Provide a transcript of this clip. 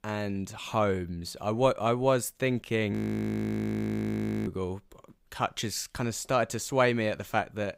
and Holmes. I was I was thinking Bogle. Cutch has kind of started to sway me at the fact that